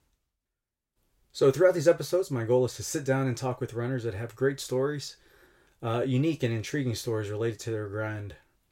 So, throughout these episodes, my goal is to sit down and talk with runners that have great stories, uh, unique and intriguing stories related to their grind.